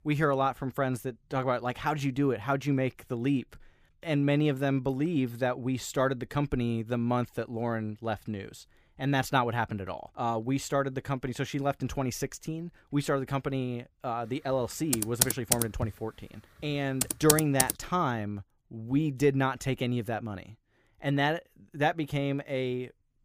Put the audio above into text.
we hear a lot from friends that talk about, like, "How did you do it? How did you make the leap?" And many of them believe that we started the company the month that Lauren left News, and that's not what happened at all. Uh, we started the company, so she left in 2016. We started the company; uh, the LLC was officially formed in 2014, and during that time, we did not take any of that money, and that that became a